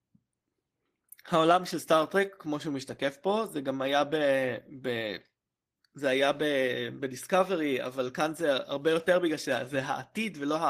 העולם של סטארטרק כמו שהוא משתקף פה זה גם היה ב... ב זה היה בדיסקאברי אבל כאן זה הרבה יותר בגלל שזה העתיד ולא